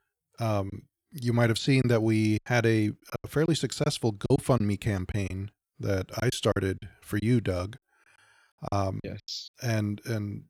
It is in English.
you might have seen that we had a, a fairly successful gofundme campaign that i started for you doug um yes and and